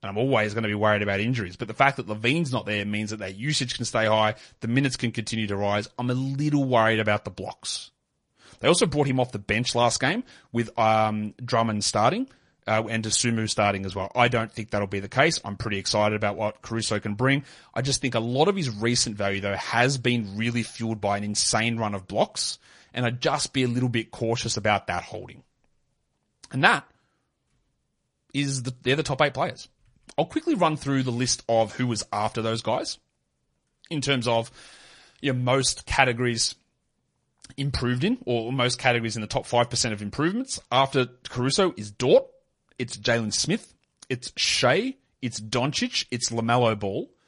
and I'm always going to be worried about injuries. But the fact that Levine's not there means that that usage can stay high, the minutes can continue to rise. I'm a little worried about the blocks. They also brought him off the bench last game with um, Drummond starting uh, and asumu starting as well. I don't think that'll be the case. I'm pretty excited about what Caruso can bring. I just think a lot of his recent value though has been really fueled by an insane run of blocks, and I'd just be a little bit cautious about that holding. And that is the they're the top eight players. I'll quickly run through the list of who was after those guys in terms of your know, most categories. Improved in or most categories in the top five percent of improvements after Caruso is Dort. It's Jalen Smith. It's Shea. It's Doncic. It's Lamelo Ball.